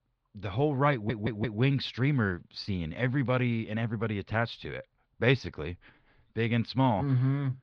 the whole right wing streamer scene everybody and everybody attached to it basically big and small mm-hmm.